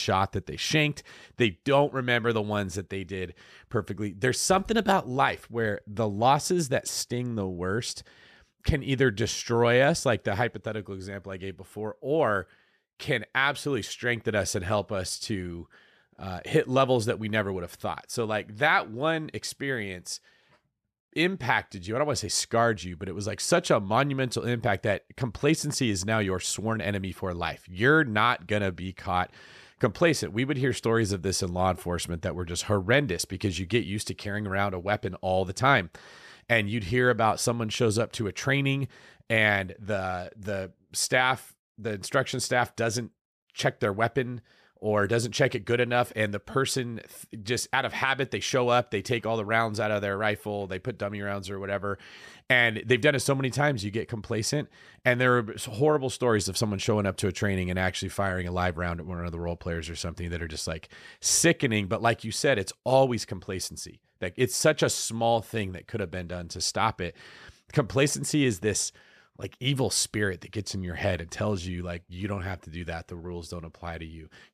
shot that they shanked. They don't remember the ones that they did perfectly. There's something about life where the losses that sting the worst can either destroy us, like the hypothetical example I gave before, or can absolutely strengthen us and help us to uh, hit levels that we never would have thought so like that one experience impacted you i don't want to say scarred you but it was like such a monumental impact that complacency is now your sworn enemy for life you're not gonna be caught complacent we would hear stories of this in law enforcement that were just horrendous because you get used to carrying around a weapon all the time and you'd hear about someone shows up to a training and the the staff the instruction staff doesn't check their weapon or doesn't check it good enough. And the person th- just out of habit, they show up, they take all the rounds out of their rifle, they put dummy rounds or whatever. And they've done it so many times, you get complacent. And there are horrible stories of someone showing up to a training and actually firing a live round at one of the role players or something that are just like sickening. But like you said, it's always complacency. Like it's such a small thing that could have been done to stop it. Complacency is this like evil spirit that gets in your head and tells you like you don't have to do that the rules don't apply to you